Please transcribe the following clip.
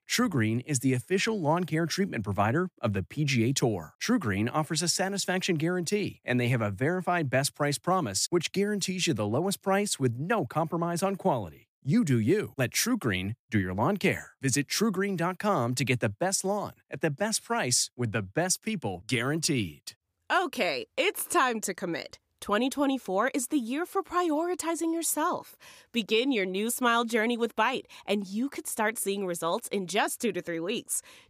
True green is the official lawn care treatment provider of the PGA Tour. True green offers a satisfaction guarantee, and they have a verified best price promise, which guarantees you the lowest price with no compromise on quality. You do you. Let TrueGreen do your lawn care. Visit truegreen.com to get the best lawn at the best price with the best people guaranteed. Okay, it's time to commit. 2024 is the year for prioritizing yourself. Begin your new smile journey with Bite and you could start seeing results in just 2 to 3 weeks.